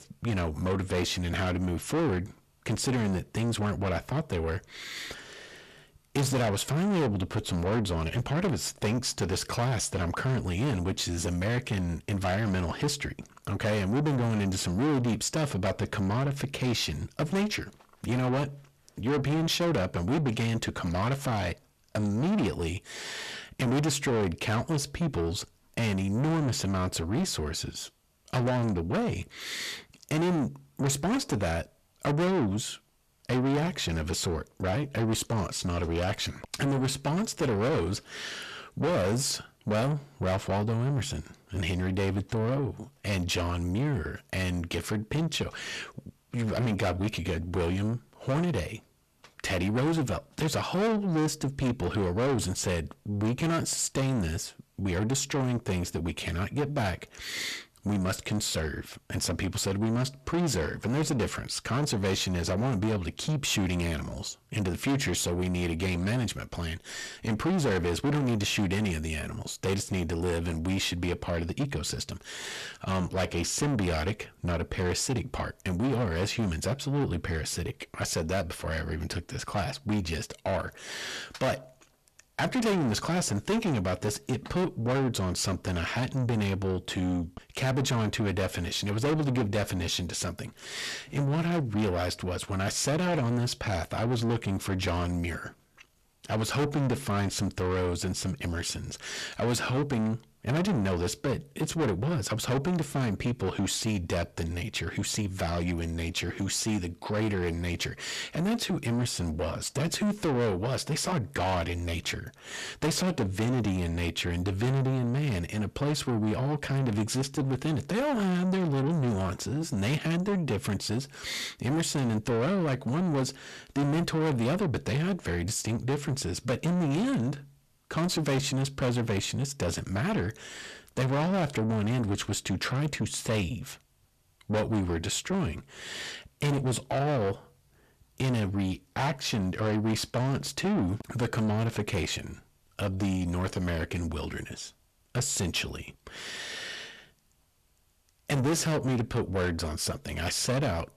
you know, motivation and how to move forward, considering that things weren't what I thought they were, is that I was finally able to put some words on it. And part of it's thanks to this class that I'm currently in, which is American environmental history. Okay. And we've been going into some really deep stuff about the commodification of nature. You know what? Europeans showed up and we began to commodify Immediately, and we destroyed countless peoples and enormous amounts of resources along the way. And in response to that, arose a reaction of a sort, right? A response, not a reaction. And the response that arose was, well, Ralph Waldo Emerson and Henry David Thoreau and John Muir and Gifford Pinchot. I mean, God, we could get William Hornaday. Teddy Roosevelt. There's a whole list of people who arose and said, We cannot sustain this. We are destroying things that we cannot get back we must conserve and some people said we must preserve and there's a difference conservation is i want to be able to keep shooting animals into the future so we need a game management plan and preserve is we don't need to shoot any of the animals they just need to live and we should be a part of the ecosystem um, like a symbiotic not a parasitic part and we are as humans absolutely parasitic i said that before i ever even took this class we just are but after taking this class and thinking about this, it put words on something I hadn't been able to cabbage on to a definition. It was able to give definition to something. And what I realized was when I set out on this path, I was looking for John Muir. I was hoping to find some Thoreaus and some Emersons. I was hoping. And I didn't know this, but it's what it was. I was hoping to find people who see depth in nature, who see value in nature, who see the greater in nature. And that's who Emerson was. That's who Thoreau was. They saw God in nature, they saw divinity in nature and divinity in man in a place where we all kind of existed within it. They all had their little nuances and they had their differences. Emerson and Thoreau, like one was the mentor of the other, but they had very distinct differences. But in the end, conservationist preservationist doesn't matter they were all after one end which was to try to save what we were destroying and it was all in a reaction or a response to the commodification of the north american wilderness essentially. and this helped me to put words on something i set out